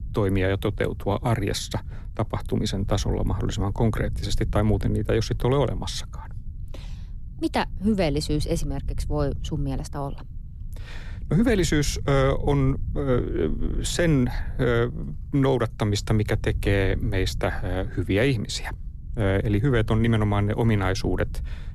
toimia ja toteutua arjessa – tapahtumisen tasolla mahdollisimman konkreettisesti, tai muuten niitä ei ole olemassakaan. Mitä hyveellisyys esimerkiksi voi sun mielestä olla? Hyvällisyys on sen noudattamista, mikä tekee meistä hyviä ihmisiä. Eli hyveet on nimenomaan ne ominaisuudet